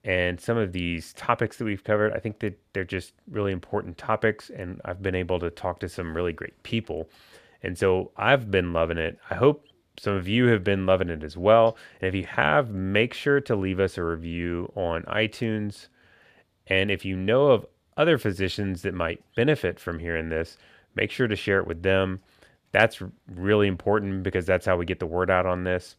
and some of these topics that we've covered. I think that they're just really important topics, and I've been able to talk to some really great people. And so I've been loving it. I hope some of you have been loving it as well. And if you have, make sure to leave us a review on iTunes. And if you know of other physicians that might benefit from hearing this, make sure to share it with them. That's really important because that's how we get the word out on this.